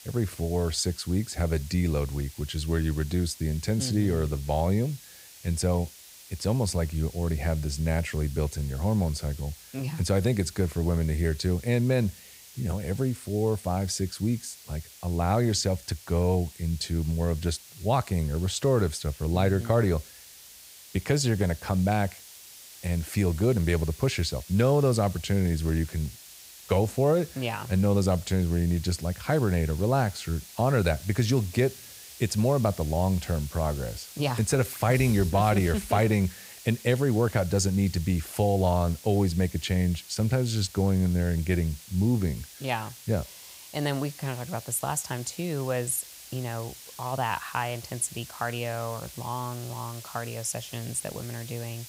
Every four or six weeks, have a deload week, which is where you reduce the intensity mm-hmm. or the volume. And so it's almost like you already have this naturally built in your hormone cycle. Yeah. And so I think it's good for women to hear too. And men, you know, every four or five, six weeks, like allow yourself to go into more of just walking or restorative stuff or lighter mm-hmm. cardio because you're going to come back and feel good and be able to push yourself. Know those opportunities where you can. Go for it. Yeah. And know those opportunities where you need just like hibernate or relax or honor that because you'll get it's more about the long term progress. Yeah. Instead of fighting your body or fighting, and every workout doesn't need to be full on, always make a change. Sometimes it's just going in there and getting moving. Yeah. Yeah. And then we kind of talked about this last time too was, you know, all that high intensity cardio or long, long cardio sessions that women are doing.